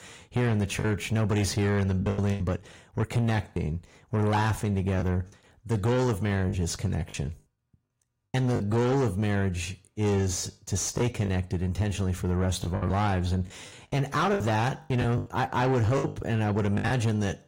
here in the church. Nobody's here in the building, but we're connecting. We're laughing together. The goal of marriage is connection, and the goal of marriage is to stay connected intentionally for the rest of our lives. And, and out of that, you know, I, I would hope and I would imagine that